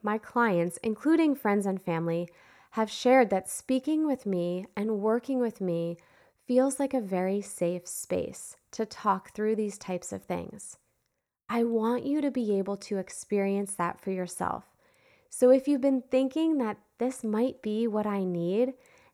my clients, including friends and family, have shared that speaking with me and working with me feels like a very safe space to talk through these types of things. I want you to be able to experience that for yourself. So if you've been thinking that this might be what I need,